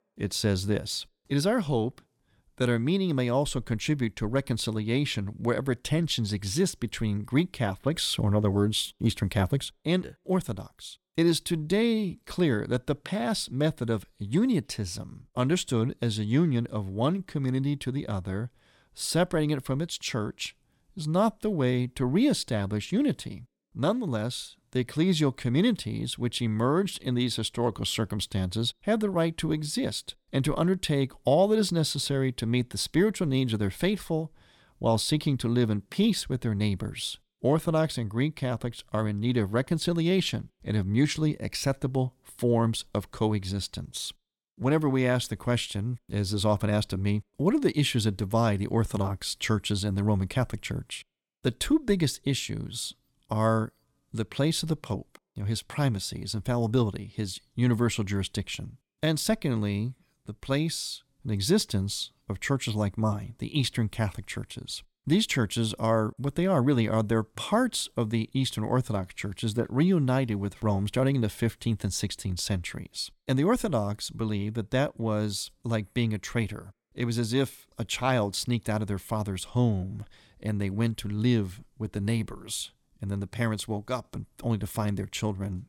it says this It is our hope that our meaning may also contribute to reconciliation wherever tensions exist between Greek Catholics or in other words Eastern Catholics and Orthodox it is today clear that the past method of unitism, understood as a union of one community to the other, separating it from its church, is not the way to re establish unity. Nonetheless, the ecclesial communities which emerged in these historical circumstances have the right to exist and to undertake all that is necessary to meet the spiritual needs of their faithful while seeking to live in peace with their neighbors. Orthodox and Greek Catholics are in need of reconciliation and of mutually acceptable forms of coexistence. Whenever we ask the question, as is often asked of me, what are the issues that divide the Orthodox churches and the Roman Catholic Church? The two biggest issues are the place of the Pope, you know, his primacy, his infallibility, his universal jurisdiction, and secondly, the place and existence of churches like mine, the Eastern Catholic Churches these churches are what they are really are they're parts of the eastern orthodox churches that reunited with rome starting in the 15th and 16th centuries and the orthodox believe that that was like being a traitor it was as if a child sneaked out of their father's home and they went to live with the neighbors and then the parents woke up and only to find their children